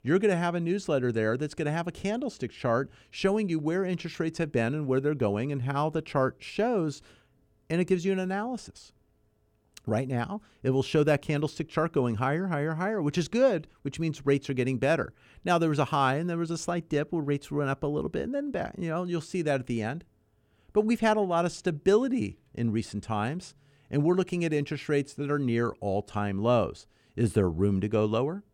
you're going to have a newsletter there that's going to have a candlestick chart showing you where interest rates have been and where they're going and how the chart shows and it gives you an analysis. Right now, it will show that candlestick chart going higher, higher, higher, which is good, which means rates are getting better. Now there was a high and there was a slight dip where rates went up a little bit and then back, you know, you'll see that at the end. But we've had a lot of stability. In recent times, and we're looking at interest rates that are near all time lows. Is there room to go lower?